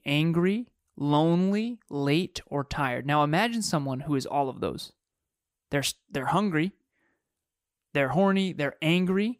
angry, lonely, late, or tired. Now imagine someone who is all of those they're, they're hungry, they're horny, they're angry,